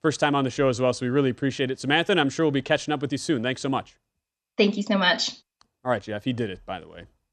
First time on the show as well, so we really appreciate it. Samantha, I'm sure we'll be catching up with you soon. Thanks so much. Thank you so much. All right, Jeff. He did it, by the way.